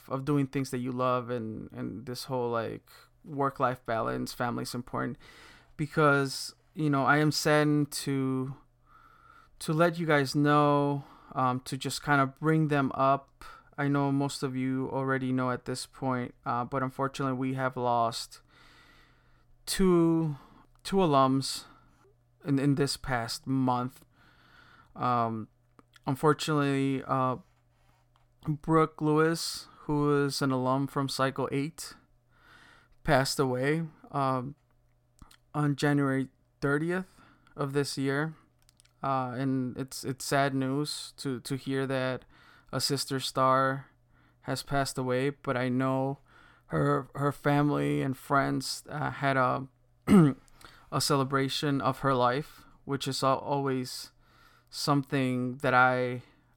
of doing things that you love and, and this whole like work life balance, family is important because you know I am saying to to let you guys know um, to just kind of bring them up. I know most of you already know at this point, uh, but unfortunately we have lost two two alums. In, in this past month, um, unfortunately, uh, Brooke Lewis, who is an alum from Cycle Eight, passed away uh, on January thirtieth of this year, uh, and it's it's sad news to, to hear that a sister star has passed away. But I know her her family and friends uh, had a A celebration of her life, which is always something that I